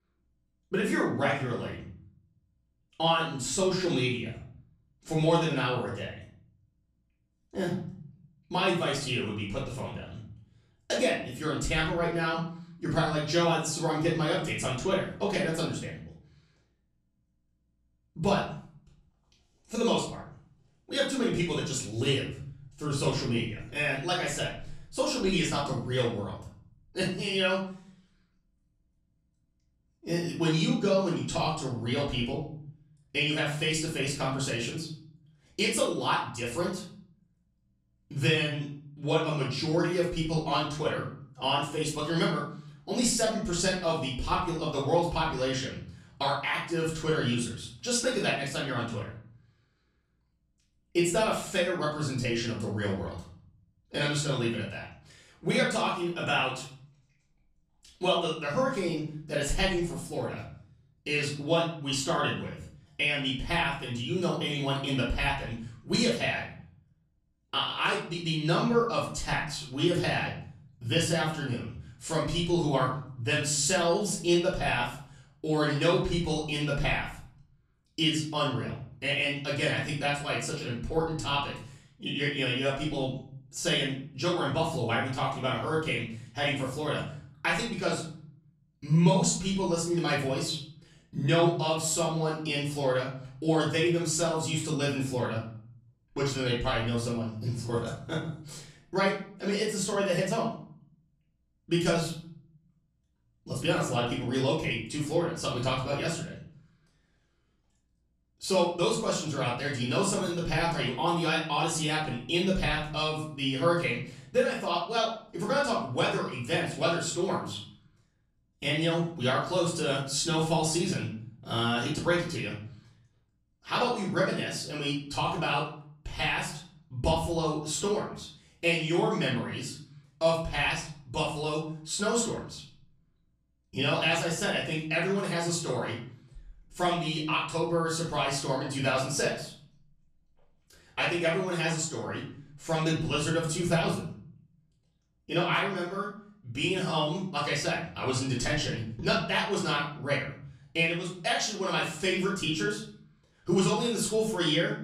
but if you're regularly on social media for more than an hour a day yeah my advice to you would be put the phone down again if you're in tampa right now you're probably like joe this is where i'm getting my updates on twitter okay that's understandable but for the most part we have too many people that just live through social media. And like I said, social media is not the real world. you know? When you go and you talk to real people and you have face-to-face conversations, it's a lot different than what a majority of people on Twitter, on Facebook, and remember, only 7% of the popul- of the world's population are active Twitter users. Just think of that next time you're on Twitter. It's not a fair representation of the real world. And I'm just going to leave it at that. We are talking about, well, the, the hurricane that is heading for Florida is what we started with. And the path, and do you know anyone in the path? And we have had, I, the, the number of texts we have had this afternoon from people who are themselves in the path or know people in the path is unreal. And again, I think that's why it's such an important topic. You, you know, you have people saying, Joe, we're in Buffalo. Why are we talking about a hurricane heading for Florida? I think because most people listening to my voice know of someone in Florida or they themselves used to live in Florida, which then they probably know someone in Florida, right? I mean, it's a story that hits home because let's be honest, a lot of people relocate to Florida. It's something we talked about yesterday. So those questions are out there. Do you know someone in the path? Are you on the Odyssey app and in the path of the hurricane? Then I thought, well, if we're going to talk weather events, weather storms, and you know, we are close to snowfall season. I uh, hate to break it to you. How about we reminisce and we talk about past buffalo storms and your memories of past buffalo snowstorms. You know, as I said, I think everyone has a story. From the October surprise storm in 2006, I think everyone has a story from the blizzard of 2000. You know, I remember being home. Like I said, I was in detention. Not that was not rare, and it was actually one of my favorite teachers, who was only in the school for a year,